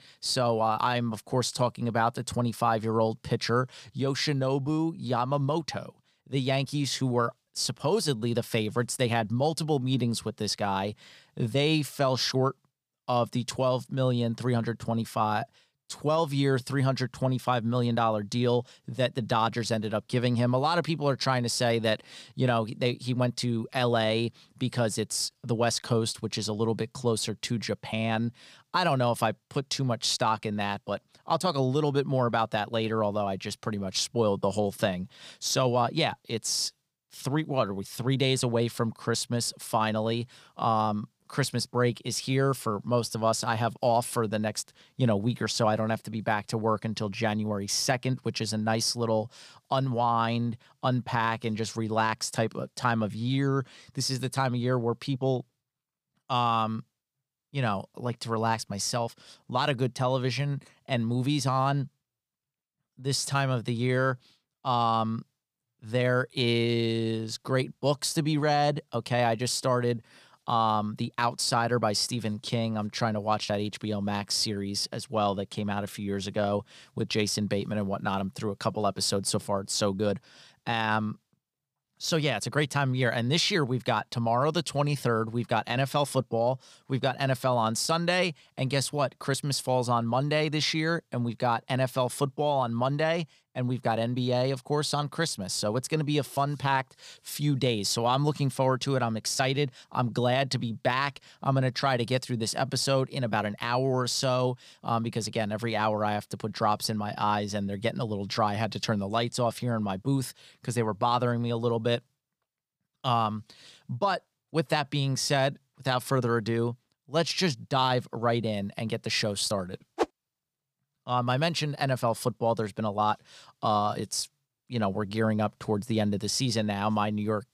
So uh, I'm, of course, talking about the 25-year-old pitcher Yoshinobu Yamamoto. The Yankees, who were supposedly the favorites, they had multiple meetings with this guy. They fell short of the 12325 12 year $325 million deal that the Dodgers ended up giving him. A lot of people are trying to say that, you know, they, he went to LA because it's the West Coast, which is a little bit closer to Japan. I don't know if I put too much stock in that, but I'll talk a little bit more about that later, although I just pretty much spoiled the whole thing. So uh yeah, it's three, what are we three days away from Christmas finally? Um Christmas break is here for most of us. I have off for the next, you know, week or so. I don't have to be back to work until January 2nd, which is a nice little unwind, unpack and just relax type of time of year. This is the time of year where people um you know, like to relax myself. A lot of good television and movies on this time of the year. Um there is great books to be read. Okay, I just started um, the Outsider by Stephen King. I'm trying to watch that HBO Max series as well that came out a few years ago with Jason Bateman and whatnot. I'm through a couple episodes so far. It's so good. Um, so, yeah, it's a great time of year. And this year we've got tomorrow, the 23rd. We've got NFL football. We've got NFL on Sunday. And guess what? Christmas falls on Monday this year, and we've got NFL football on Monday. And we've got NBA, of course, on Christmas. So it's going to be a fun, packed few days. So I'm looking forward to it. I'm excited. I'm glad to be back. I'm going to try to get through this episode in about an hour or so. Um, because again, every hour I have to put drops in my eyes and they're getting a little dry. I had to turn the lights off here in my booth because they were bothering me a little bit. Um, but with that being said, without further ado, let's just dive right in and get the show started. Um, I mentioned NFL football. There's been a lot. Uh, it's, you know, we're gearing up towards the end of the season now. My New York